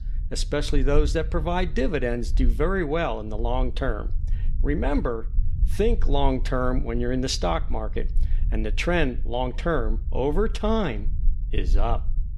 especially those that provide dividends, do very well in the long term. Remember, Think long term when you're in the stock market and the trend long term over time is up.